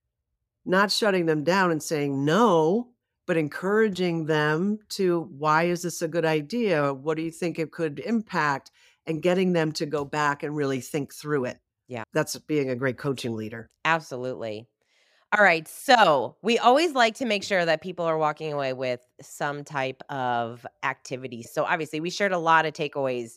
not shutting them down and saying no. But encouraging them to why is this a good idea? What do you think it could impact? And getting them to go back and really think through it. Yeah. That's being a great coaching leader. Absolutely. All right. So we always like to make sure that people are walking away with some type of activity. So obviously, we shared a lot of takeaways